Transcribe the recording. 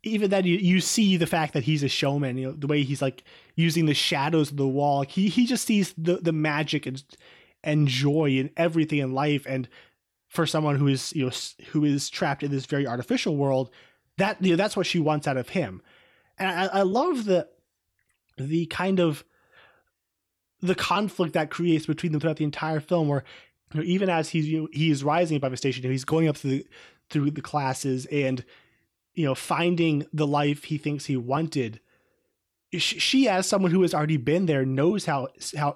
even then, you, you see the fact that he's a showman you know the way he's like using the shadows of the wall he he just sees the the magic and, and joy in everything in life and for someone who is you know who is trapped in this very artificial world, that you know that's what she wants out of him, and I, I love the the kind of the conflict that creates between them throughout the entire film. Where you know, even as he's you know, he's rising above the station, he's going up through the through the classes and you know finding the life he thinks he wanted. She, she, as someone who has already been there, knows how how